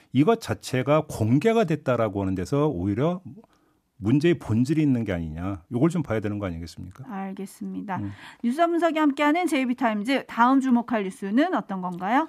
이것 자체가 공개가 됐다라고 하는 데서 오히려 문제의 본질이 있는 게 아니냐 요걸좀 봐야 되는 거 아니겠습니까? 알겠습니다. 유사 음. 분석이 함께하는 제이비 타임즈 다음 주목할 뉴스는 어떤 건가요?